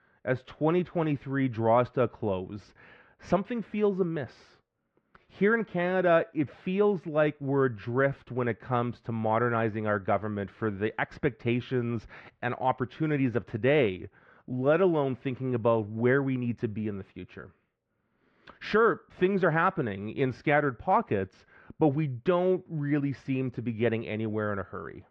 as 2023 draws to a close, something feels amiss. Here in Canada, it feels like we're adrift when it comes to modernizing our government for the expectations and opportunities of today. Let alone thinking about where we need to be in the future. Sure, things are happening in scattered pockets, but we don't really seem to be getting anywhere in a hurry.